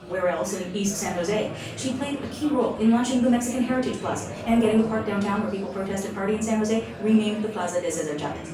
Where else in East San Jose? She played a key role in launching the Mexican Heritage Plaza and getting the park downtown where people protest and party in San Jose renamed the Plaza de Cesar Chavez.